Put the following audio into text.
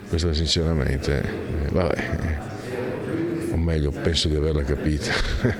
Questo, sinceramente. Eh, vabbè. O meglio, penso di averla capita.